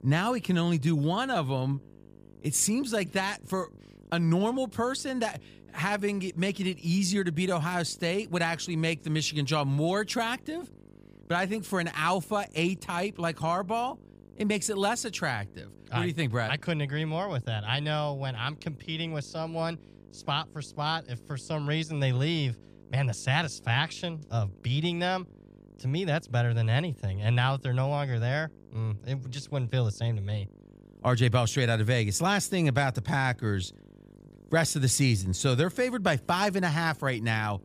Now he can only do one of them. It seems like that for a normal person that having it, making it easier to beat Ohio State would actually make the Michigan job more attractive, but I think for an alpha A type like Harbaugh it makes it less attractive what I, do you think brad i couldn't agree more with that i know when i'm competing with someone spot for spot if for some reason they leave man the satisfaction of beating them to me that's better than anything and now that they're no longer there it just wouldn't feel the same to me rj bell straight out of vegas last thing about the packers rest of the season so they're favored by five and a half right now